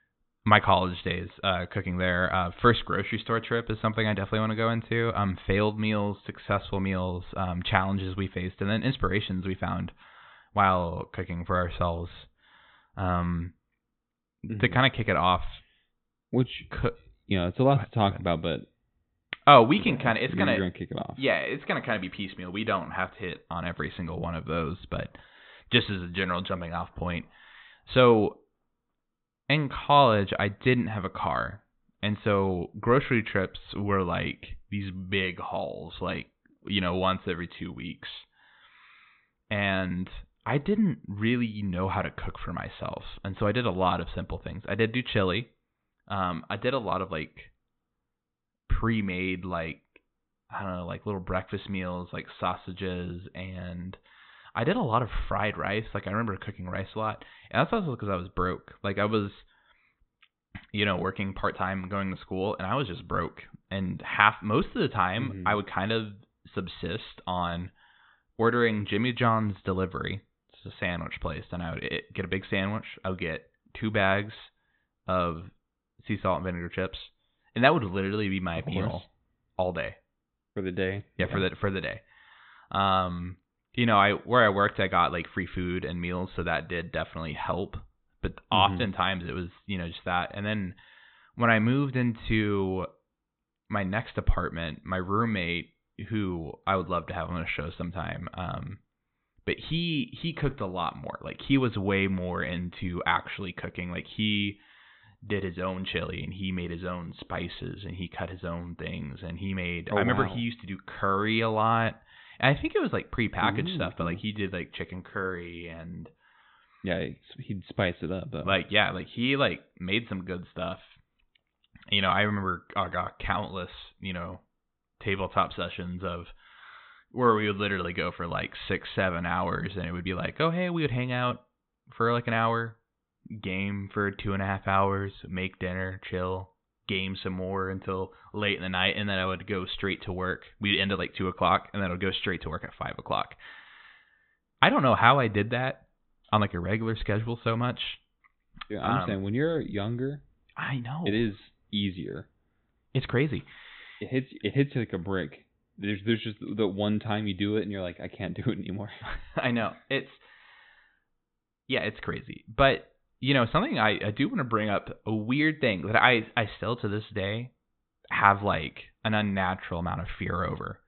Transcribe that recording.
my college days, uh, cooking there. Uh, first grocery store trip is something I definitely want to go into. Um, failed meals, successful meals, um, challenges we faced, and then inspirations we found while cooking for ourselves. Um, mm-hmm. to kind of kick it off, which Co- you yeah, know it's a lot to talk happened? about, but. Oh, we Go can kind of, it's going to kick it off. Yeah, it's going to kind of be piecemeal. We don't have to hit on every single one of those, but just as a general jumping off point. So, in college, I didn't have a car. And so, grocery trips were like these big hauls, like, you know, once every two weeks. And I didn't really know how to cook for myself. And so, I did a lot of simple things. I did do chili, um, I did a lot of like, Pre made, like, I don't know, like little breakfast meals, like sausages. And I did a lot of fried rice. Like, I remember cooking rice a lot. And that's also because I was broke. Like, I was, you know, working part time, going to school, and I was just broke. And half, most of the time, mm-hmm. I would kind of subsist on ordering Jimmy John's delivery. It's a sandwich place. And I would it, get a big sandwich. I would get two bags of sea salt and vinegar chips. And that would literally be my meal, all day, for the day. Yeah, yeah, for the for the day. Um, you know, I where I worked, I got like free food and meals, so that did definitely help. But mm-hmm. oftentimes, it was you know just that. And then when I moved into my next apartment, my roommate, who I would love to have on a show sometime, um, but he he cooked a lot more. Like he was way more into actually cooking. Like he did his own chili and he made his own spices and he cut his own things and he made oh, I remember wow. he used to do curry a lot. And I think it was like pre-packaged mm-hmm. stuff but like he did like chicken curry and yeah he'd spice it up but like yeah like he like made some good stuff. You know, I remember I uh, got countless, you know, tabletop sessions of where we would literally go for like 6-7 hours and it would be like, oh hey, we would hang out for like an hour Game for two and a half hours, make dinner, chill, game some more until late in the night, and then I would go straight to work. We'd end at like two o'clock, and then I'd go straight to work at five o'clock. I don't know how I did that on like a regular schedule so much. Yeah, I'm um, saying when you're younger, I know it is easier. It's crazy. It hits. It hits like a brick. There's there's just the one time you do it, and you're like, I can't do it anymore. I know it's. Yeah, it's crazy, but. You know, something I, I do wanna bring up a weird thing that I I still to this day have like an unnatural amount of fear over.